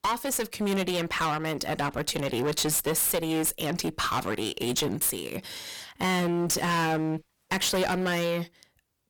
Office of Community Empowerment and Opportunity, which is the city's anti poverty agency. And um, actually, on my